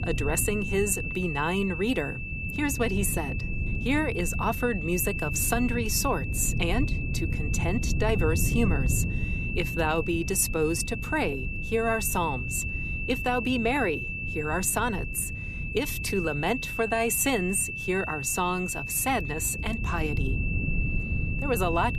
addressing his benign reader. Here's what he said Here is offered music of sundry sorts, and to content diverse humors. If thou be disposed to pray, here are psalms. If thou be merry, here are sonnets. If to lament for thy sins, here are songs of sadness and piety. There was a lot